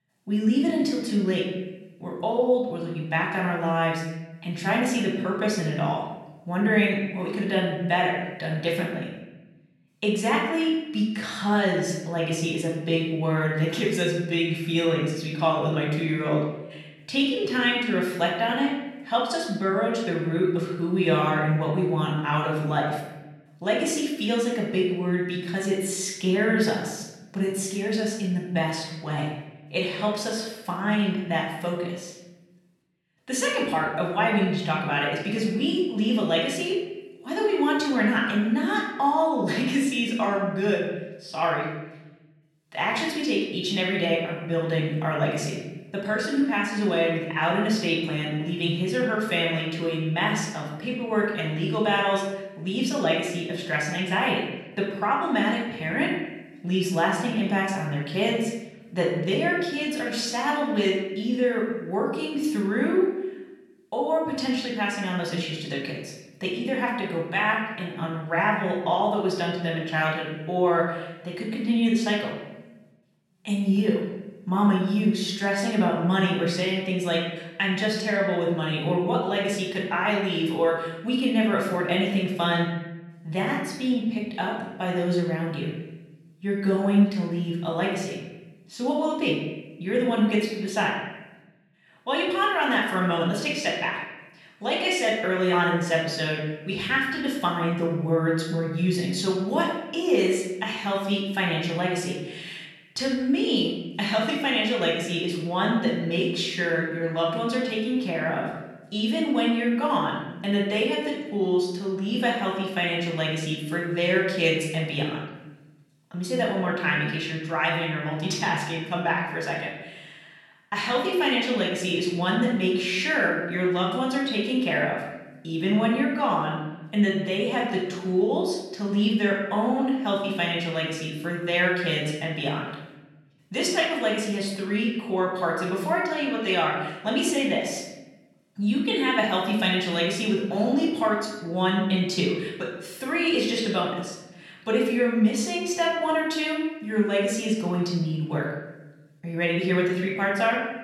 we leave it until too late. We're old, we're looking back on our lives and trying to see the purpose in it all, wondering what we could have done better, done differently. Exactly because legacy is a big word that gives us big feelings, as we call it with my two year old, taking time to reflect on it helps us burrow to the root of who we are and what we want out of life. Legacy feels like a big word because it scares us, but it scares us in the best way. It helps us find that focus. The second part of why we need to talk about it is because we leave a legacy. Whether we want to or not, and not all legacies are good, sorry. The actions we take each and every day are building our legacy. The person who passes away without an estate plan, leaving his or her family to a mess of paperwork and legal battles, leaves a legacy of stress and anxiety. The problematic parent leaves lasting impacts on their kids that their kids are saddled with either working through or potentially passing on those issues to their kids. They either have to go back and unravel all that was done to them in childhood, or they could continue the cycle. And you, mama, you stressing about money or saying things like, I'm just terrible with money, or what legacy could I leave, or we can never afford anything fun, that's being picked up by those around you. You're going to leave a legacy. So, what will it be? You're the one who gets to decide. While you ponder on that for a moment, let's take a step back. Like I said early on in this episode, we have to define the words we're using. So, what is a healthy financial legacy? To me, a healthy financial legacy is one that makes sure your loved ones are taken care of, even when you're gone, and that they have the tools to leave a healthy financial legacy for their kids and beyond. Let me say that one more time in case you're driving or multitasking. Come back for a second. A healthy financial legacy is one that makes sure your loved ones are taken care of, even when you're gone, and that they have the tools to leave their own healthy financial legacy for their kids and beyond. This type of legacy has three core parts. And before I tell you what they are, let me say this You can have a healthy financial legacy with only parts one and two, but three is just a bonus. But if you're missing step one or two, your legacy is going to need work. Are you ready to hear what the three parts are?